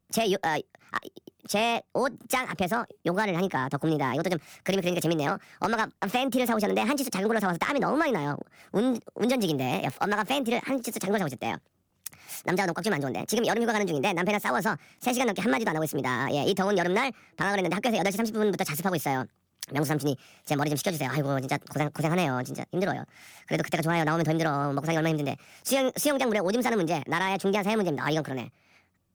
제 아, 옷장 앞에서 요가를 하니까 더 고민이다. 이것도 좀 그림이 그려니까 재밌네요. 엄마가 팬티를 사 오셨는데 한 치수 작은 걸로 사 와서 땀이 너무 많이 나요. 운, 운전직인데, 엄마가 팬티를 한짓스 작은 걸 사고 있었대요. 남자가 너무 꽉 쥐면 안 좋은데. 지금 여름 휴가 가는 중인데, 남편이랑 싸워서 3시간 넘게 한마디도 안 하고 있습니다. 예, 이 더운 여름날 방학을 했는데, 학교에서 8시 30분부터 자습하고 있어요. 명수 삼촌이, 제 머리 좀 식혀주세요. 아이고, 진짜 고생, 고생하네요. 진짜 힘들어요. 그래도 그때가 좋아요. 나오면 더 힘들어. 먹고 사기가 얼마나 힘든데. 수영 수영장 물에 오줌 싸는 문제 나라의 중대한 사회 문제입니다. 아 이건 그러네.